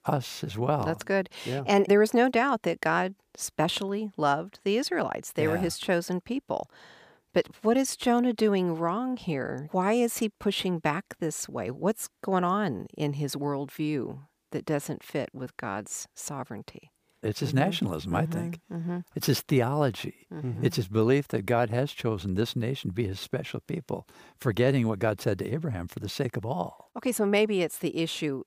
us as well that's good yeah. and there is no doubt that god specially loved the israelites they yeah. were his chosen people but what is jonah doing wrong here why is he pushing back this way what's going on in his worldview that doesn't fit with god's sovereignty it's his nationalism, mm-hmm. Mm-hmm. I think. Mm-hmm. It's his theology. Mm-hmm. It's his belief that God has chosen this nation to be his special people, forgetting what God said to Abraham for the sake of all. Okay, so maybe it's the issue